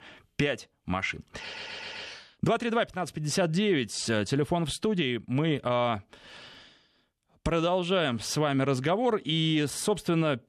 пять машин. 232-1559, телефон в студии, мы... Продолжаем с вами разговор и, собственно,